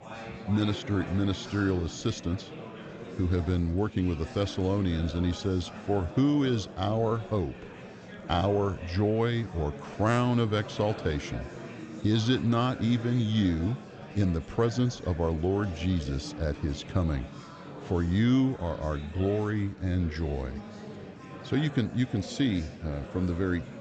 minister ministerial assistants who have been working with the thessalonians and he says for who is our hope our joy or crown of exaltation is it not even you in the presence of our Lord Jesus at his coming? For you are our glory and joy. So you can you can see uh, from the very